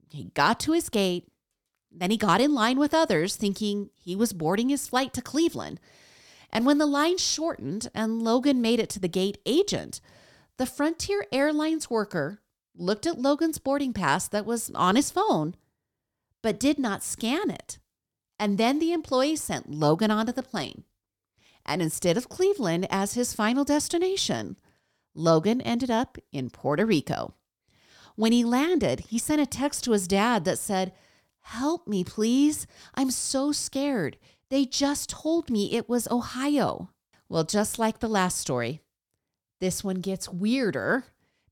he got to his gate then he got in line with others thinking he was boarding his flight to cleveland And when the line shortened and Logan made it to the gate agent, the Frontier Airlines worker looked at Logan's boarding pass that was on his phone, but did not scan it. And then the employee sent Logan onto the plane. And instead of Cleveland as his final destination, Logan ended up in Puerto Rico. When he landed, he sent a text to his dad that said, Help me, please. I'm so scared. They just told me it was Ohio. Well, just like the last story, this one gets weirder